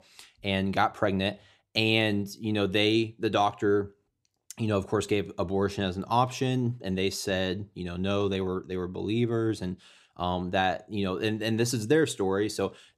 and got pregnant. And you know, they the doctor, you know, of course, gave abortion as an option, and they said, you know, no, they were they were believers, and. Um that, you know, and, and this is their story. So